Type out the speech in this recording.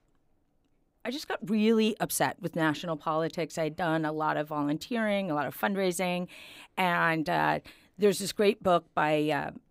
I just got really upset with national politics. I'd done a lot of volunteering, a lot of fundraising, and uh. There's this great book by